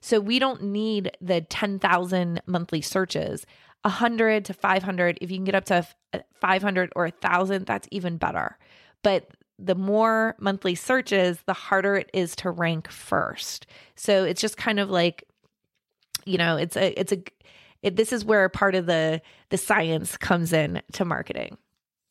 So we don't need the ten thousand monthly searches, hundred to five hundred. If you can get up to five hundred or a thousand, that's even better. But the more monthly searches, the harder it is to rank first. So it's just kind of like, you know, it's a, it's a, it, this is where part of the the science comes in to marketing.